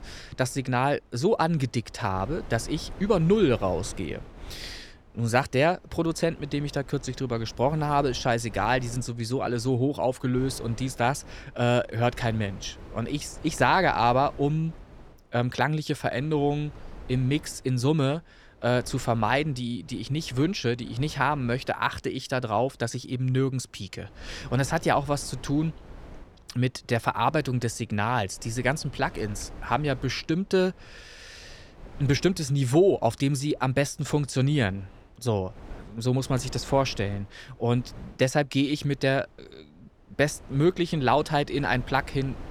das Signal so angedickt habe, dass ich über Null rausgehe. Nun sagt der Produzent, mit dem ich da kürzlich drüber gesprochen habe, scheißegal, die sind sowieso alle so hoch aufgelöst und dies, das, äh, hört kein Mensch. Und ich, ich sage aber, um ähm, klangliche Veränderungen im Mix in Summe äh, zu vermeiden, die, die ich nicht wünsche, die ich nicht haben möchte, achte ich darauf, dass ich eben nirgends pieke. Und das hat ja auch was zu tun, mit der Verarbeitung des Signals. Diese ganzen Plugins haben ja bestimmte, ein bestimmtes Niveau, auf dem sie am besten funktionieren. So, so muss man sich das vorstellen. Und deshalb gehe ich mit der bestmöglichen Lautheit in ein Plugin,